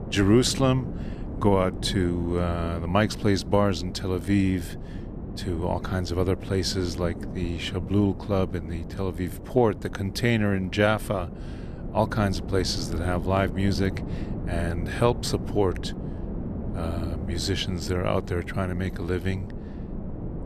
Jerusalem Go out to uh, the Mike's Place bars in Tel Aviv, to all kinds of other places like the Shablul Club in the Tel Aviv port, the container in Jaffa, all kinds of places that have live music and help support uh, musicians that are out there trying to make a living.